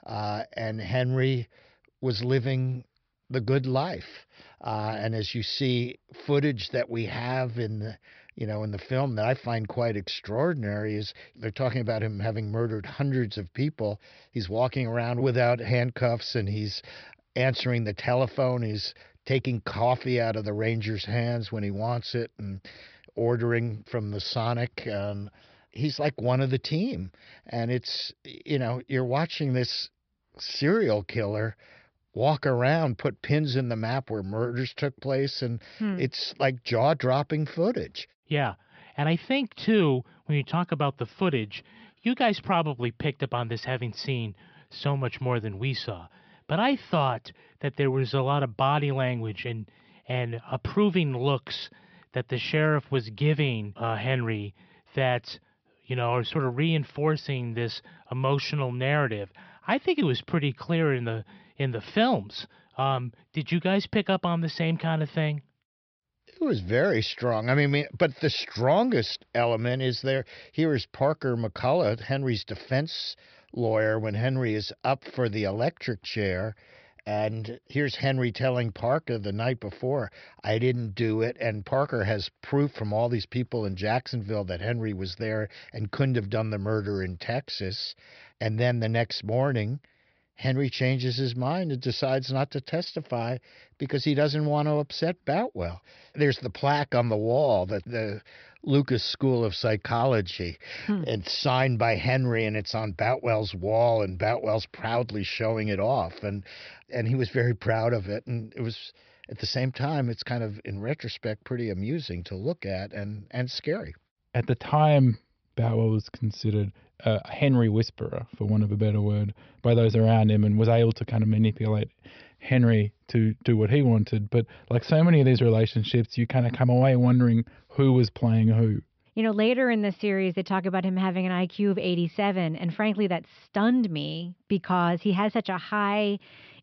and Henry was living the good life. Uh, and as you see, footage that we have in the, you know, in the film that I find quite extraordinary is they're talking about him having murdered hundreds of people. He's walking around without handcuffs, and he's. Answering the telephone, he's taking coffee out of the ranger's hands when he wants it, and ordering from the Sonic. And um, he's like one of the team. And it's you know you're watching this serial killer walk around, put pins in the map where murders took place, and hmm. it's like jaw dropping footage. Yeah, and I think too, when you talk about the footage, you guys probably picked up on this having seen so much more than we saw. But I thought that there was a lot of body language and and approving looks that the sheriff was giving uh, Henry that you know are sort of reinforcing this emotional narrative. I think it was pretty clear in the in the films. Um, did you guys pick up on the same kind of thing? It was very strong. I mean, but the strongest element is there. Here is Parker McCullough, Henry's defense. Lawyer, when Henry is up for the electric chair, and here's Henry telling Parker the night before, I didn't do it. And Parker has proof from all these people in Jacksonville that Henry was there and couldn't have done the murder in Texas. And then the next morning, Henry changes his mind and decides not to testify because he doesn't want to upset Boutwell. There's the plaque on the wall that the Lucas School of Psychology hmm. and signed by Henry, and it's on Boutwell's wall, and Boutwell's proudly showing it off, and and he was very proud of it. And it was at the same time, it's kind of in retrospect pretty amusing to look at and and scary. At the time, Boutwell was considered. Uh, Henry Whisperer, for want of a better word, by those around him, and was able to kind of manipulate Henry to do what he wanted. But like so many of these relationships, you kind of come away wondering who was playing who. You know, later in the series, they talk about him having an IQ of eighty-seven, and frankly, that stunned me because he has such a high,